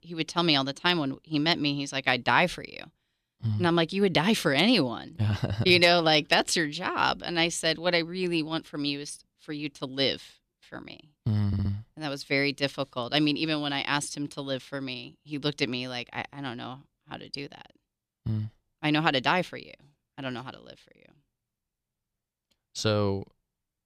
he would tell me all the time when he met me he's like i'd die for you mm. and i'm like you would die for anyone you know like that's your job and i said what i really want from you is for you to live for me mm. and that was very difficult i mean even when i asked him to live for me he looked at me like i, I don't know how to do that mm. i know how to die for you I don't know how to live for you. So